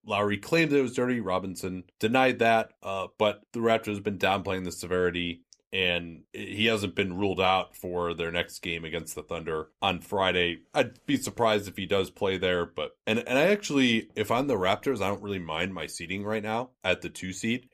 Lowry claimed that it was dirty Robinson denied that uh, but the Raptors have been downplaying the severity and he hasn't been ruled out for their next game against the Thunder on Friday. I'd be surprised if he does play there, but and and I actually, if I'm the Raptors, I don't really mind my seating right now at the two seed.